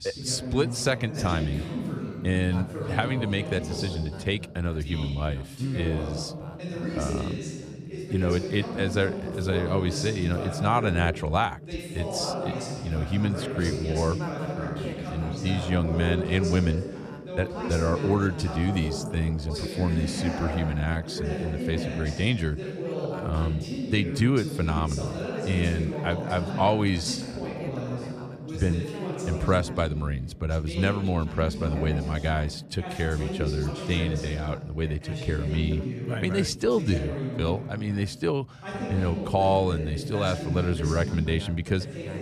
Split second timing, and having to make that decision to take another human life mm. is, um, you know, it, it as I as I always say, you know, it's not a natural act. It's it, you know, humans create war, um, and these young men and women that that are ordered to do these things and perform these superhuman acts in, in the face of great danger, um, they do it phenomenally, and I've, I've always been. Impressed by the Marines, but I was never more impressed by the way that my guys took care of each other day in and day out, and the way they took care of me. Right, I mean, right. they still do, Phil. I mean, they still, you know, call and they still ask for letters of recommendation because